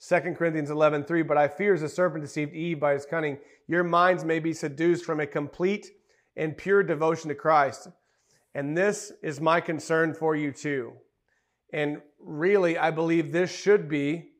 2 Corinthians 11.3, But I fear as a serpent deceived Eve by his cunning, your minds may be seduced from a complete and pure devotion to Christ. And this is my concern for you too. And really, I believe this should be